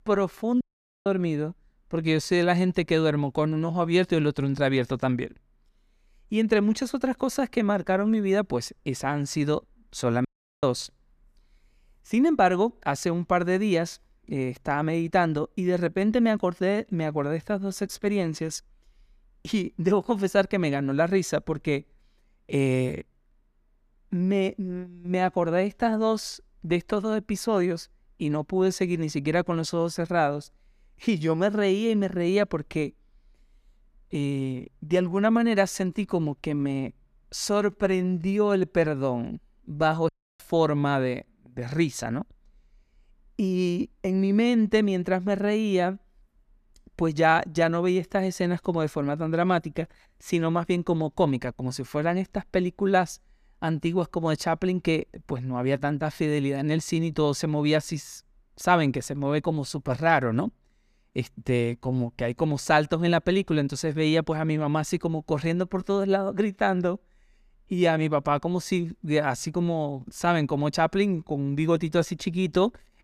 profundamente dormido porque yo sé la gente que duermo con un ojo abierto y el otro entreabierto también. Y entre muchas otras cosas que marcaron mi vida, pues esas han sido solamente dos. Sin embargo, hace un par de días eh, estaba meditando y de repente me acordé me acordé de estas dos experiencias. Y debo confesar que me ganó la risa porque eh, me, me acordé de estas dos, de estos dos episodios y no pude seguir ni siquiera con los ojos cerrados. Y yo me reía y me reía porque. Eh, de alguna manera sentí como que me sorprendió el perdón bajo esta forma de, de risa, ¿no? Y en mi mente, mientras me reía, pues ya, ya no veía estas escenas como de forma tan dramática, sino más bien como cómica, como si fueran estas películas antiguas como de Chaplin que pues no había tanta fidelidad en el cine y todo se movía así, saben que se mueve como súper raro, ¿no? Este, como que hay como saltos en la película. Entonces veía pues a mi mamá así como corriendo por todos lados gritando. Y a mi papá, como si, así como, ¿saben? Como Chaplin, con un bigotito así chiquito,